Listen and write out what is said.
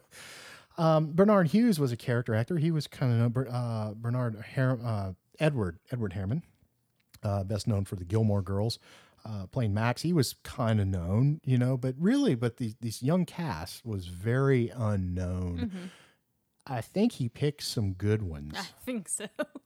Um, Bernard Hughes was a character actor. He was kind of uh, Bernard Hare, uh, Edward Edward Herrmann, uh best known for the Gilmore Girls, uh, playing Max. He was kind of known, you know. But really, but these, these young cast was very unknown. Mm-hmm. I think he picked some good ones. I think so.